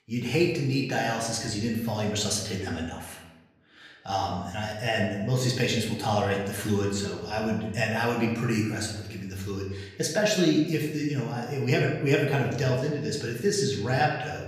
You'd hate to need dialysis because you didn't volume resuscitate them enough. Um, and, I, and most of these patients will tolerate the fluid, so I would and I would be pretty aggressive with giving the fluid, especially if the you know I, we haven't we haven't kind of delved into this, but if this is rabdo,